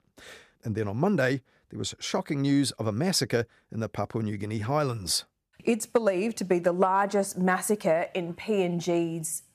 And then on Monday, there was shocking news of a massacre in the Papua New Guinea Highlands. It's believed to be the largest massacre in PNG's